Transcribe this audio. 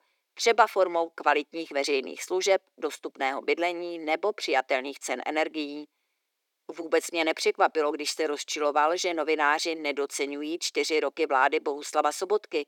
třeba formou kvalitních veřejných služeb, dostupného bydlení nebo přijatelných cen energií. Vůbec mě nepřekvapilo, když se rozčiloval, že novináři nedocenují čtyři roky vlády Bohuslava Sobotky.